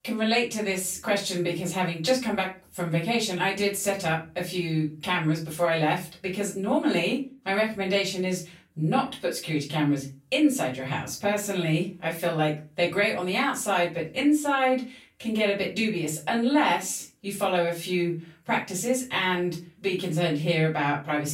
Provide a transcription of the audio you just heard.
can relate to this question because having just come back from vacation, I did set up a few cameras before I left because normally my recommendation is not to put security cameras inside your house. Personally, I feel like they're great on the outside, but inside can get a bit dubious unless you follow a few practices and be concerned here about